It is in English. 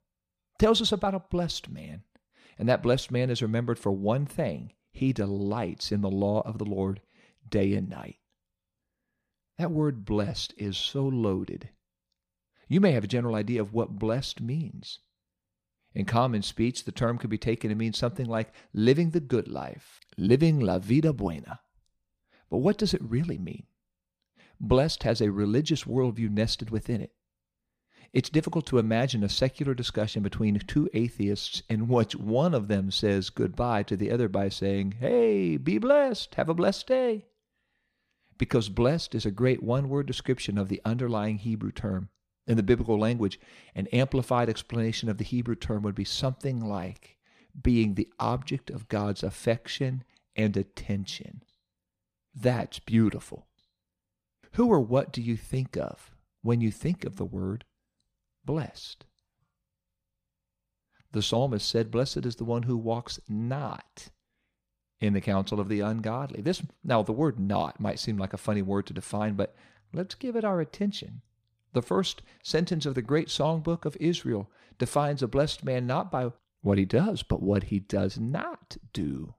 tells us about a blessed man. And that blessed man is remembered for one thing. He delights in the law of the Lord day and night. That word blessed is so loaded. You may have a general idea of what blessed means. In common speech, the term could be taken to mean something like living the good life, living la vida buena. But what does it really mean? Blessed has a religious worldview nested within it. It's difficult to imagine a secular discussion between two atheists in which one of them says goodbye to the other by saying, Hey, be blessed, have a blessed day. Because blessed is a great one word description of the underlying Hebrew term. In the biblical language, an amplified explanation of the Hebrew term would be something like being the object of God's affection and attention. That's beautiful. Who or what do you think of when you think of the word blessed? The psalmist said, Blessed is the one who walks not in the counsel of the ungodly. This now the word not might seem like a funny word to define, but let's give it our attention. The first sentence of the great songbook of Israel defines a blessed man not by what he does, but what he does not do.